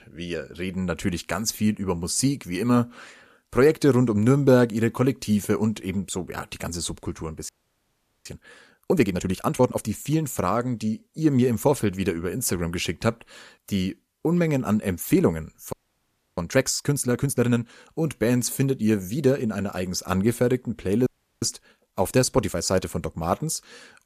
Wir reden natürlich ganz viel über Musik, wie immer, Projekte rund um Nürnberg, ihre Kollektive und eben so, ja, die ganze Subkultur ein bisschen. Und wir geben natürlich Antworten auf die vielen Fragen, die ihr mir im Vorfeld wieder über Instagram geschickt habt. Die Unmengen an Empfehlungen von Tracks, Künstler, Künstlerinnen und Bands findet ihr wieder in einer eigens angefertigten Playlist, auf der Spotify-Seite von Doc Martens